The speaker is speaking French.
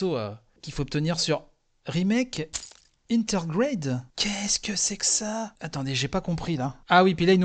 euh, qu'il faut obtenir sur. Remake Intergrade Qu'est-ce que c'est que ça Attendez, j'ai pas compris là. Ah oui, puis là, il